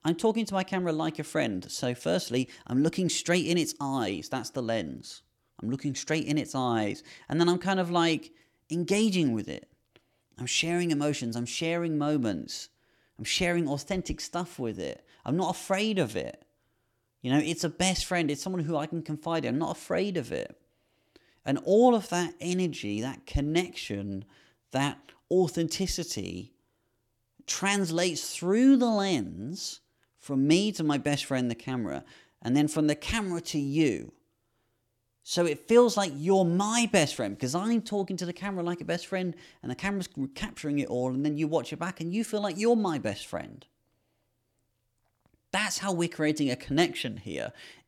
I'm talking to my camera like a friend. So, firstly, I'm looking straight in its eyes. That's the lens. I'm looking straight in its eyes. And then I'm kind of like engaging with it. I'm sharing emotions, I'm sharing moments, I'm sharing authentic stuff with it. I'm not afraid of it. You know, it's a best friend. It's someone who I can confide in. I'm not afraid of it. And all of that energy, that connection, that authenticity translates through the lens from me to my best friend, the camera, and then from the camera to you. So it feels like you're my best friend because I'm talking to the camera like a best friend and the camera's capturing it all. And then you watch it back and you feel like you're my best friend. That's how we're creating a connection here